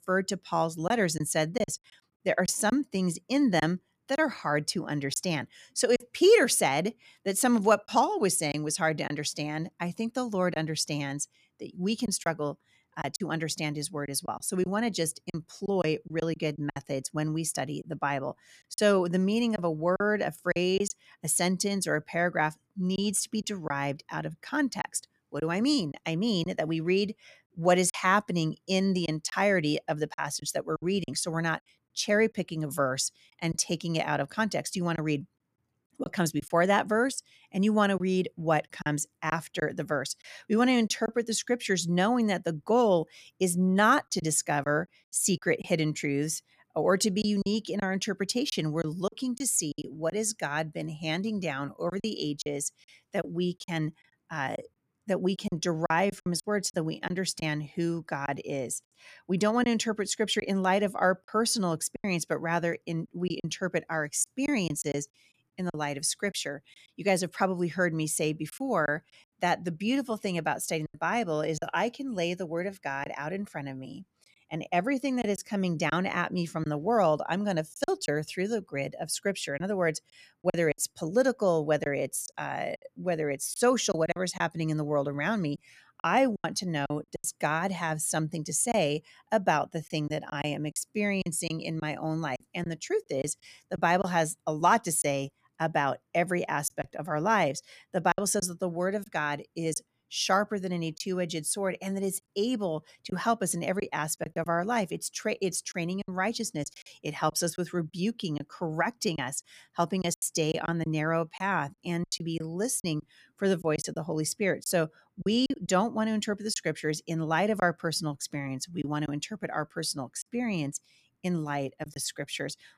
to Paul's letters and said this, There are some things in them. That are hard to understand. So, if Peter said that some of what Paul was saying was hard to understand, I think the Lord understands that we can struggle uh, to understand his word as well. So, we want to just employ really good methods when we study the Bible. So, the meaning of a word, a phrase, a sentence, or a paragraph needs to be derived out of context. What do I mean? I mean that we read what is happening in the entirety of the passage that we're reading. So, we're not cherry picking a verse and taking it out of context you want to read what comes before that verse and you want to read what comes after the verse we want to interpret the scriptures knowing that the goal is not to discover secret hidden truths or to be unique in our interpretation we're looking to see what has god been handing down over the ages that we can uh that we can derive from his word so that we understand who God is. We don't want to interpret scripture in light of our personal experience but rather in we interpret our experiences in the light of scripture. You guys have probably heard me say before that the beautiful thing about studying the Bible is that I can lay the word of God out in front of me and everything that is coming down at me from the world i'm going to filter through the grid of scripture in other words whether it's political whether it's uh, whether it's social whatever's happening in the world around me i want to know does god have something to say about the thing that i am experiencing in my own life and the truth is the bible has a lot to say about every aspect of our lives the bible says that the word of god is sharper than any two-edged sword and that is able to help us in every aspect of our life it's, tra- it's training in righteousness it helps us with rebuking and correcting us helping us stay on the narrow path and to be listening for the voice of the holy spirit so we don't want to interpret the scriptures in light of our personal experience we want to interpret our personal experience in light of the scriptures.